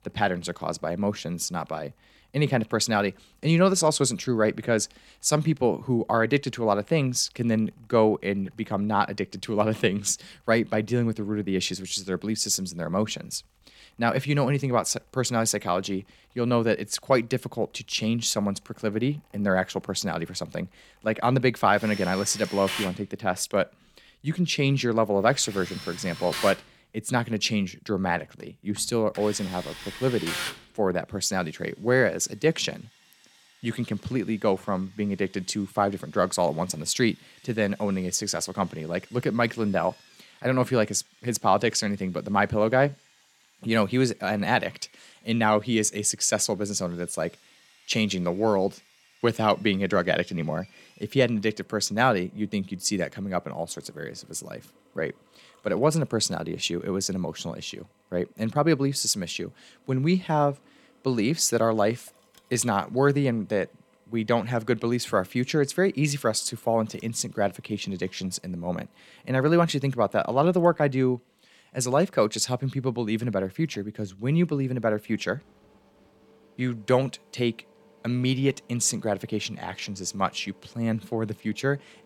the patterns are caused by emotions, not by any kind of personality and you know this also isn't true right because some people who are addicted to a lot of things can then go and become not addicted to a lot of things right by dealing with the root of the issues which is their belief systems and their emotions now if you know anything about personality psychology you'll know that it's quite difficult to change someone's proclivity in their actual personality for something like on the big five and again i listed it below if you want to take the test but you can change your level of extroversion for example but it's not going to change dramatically you still are always going to have a proclivity for that personality trait whereas addiction you can completely go from being addicted to five different drugs all at once on the street to then owning a successful company like look at mike lindell i don't know if you like his, his politics or anything but the my pillow guy you know he was an addict and now he is a successful business owner that's like changing the world Without being a drug addict anymore. If he had an addictive personality, you'd think you'd see that coming up in all sorts of areas of his life, right? But it wasn't a personality issue. It was an emotional issue, right? And probably a belief system issue. When we have beliefs that our life is not worthy and that we don't have good beliefs for our future, it's very easy for us to fall into instant gratification addictions in the moment. And I really want you to think about that. A lot of the work I do as a life coach is helping people believe in a better future because when you believe in a better future, you don't take Immediate instant gratification actions as much. You plan for the future